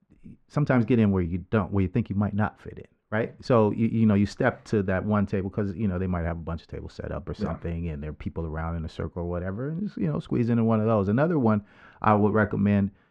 sometimes get in where you don't where you think you might not fit in, right? So you, you know you step to that one table because you know they might have a bunch of tables set up or something, yeah. and there are people around in a circle or whatever, and just, you know squeeze into one of those. Another one I would recommend